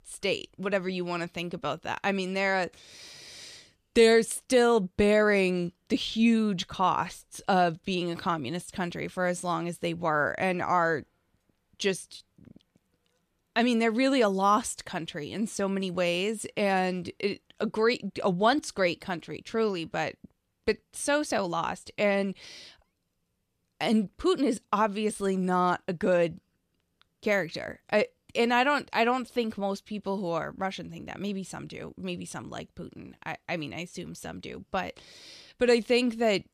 state whatever you want to think about that i mean they're they're still bearing the huge costs of being a communist country for as long as they were and are just i mean they're really a lost country in so many ways and it, a great a once great country truly but but so so lost and and putin is obviously not a good character i and i don't i don't think most people who are russian think that maybe some do maybe some like putin i i mean i assume some do but but i think that